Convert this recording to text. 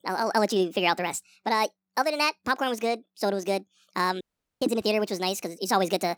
I'll I'll let you figure out the rest. But uh, other than that, popcorn was good, soda was good. Um, kids in the theater, which was nice because it's always good to